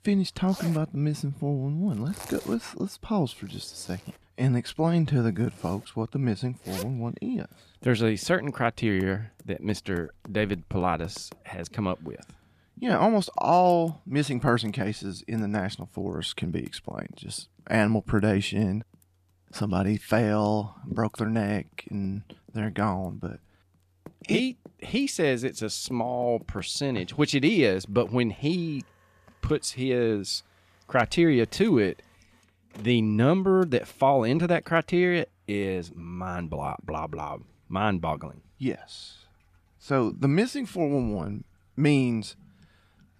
finish talking about the missing four one one. Let's go let let's pause for just a second and explain to the good folks what the missing 411 is there's a certain criteria that mr david pilatus has come up with Yeah, almost all missing person cases in the national forest can be explained just animal predation somebody fell broke their neck and they're gone but he it, he says it's a small percentage which it is but when he puts his criteria to it the number that fall into that criteria is mind block blah, blah blah mind boggling. Yes. So the missing four one one means